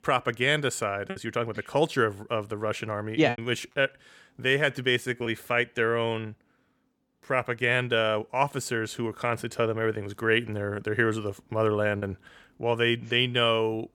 propaganda side as you're talking about the culture of of the Russian army yeah. in which they had to basically fight their own propaganda officers who were constantly telling them everything was great and they're, they're heroes of the motherland and while they, they know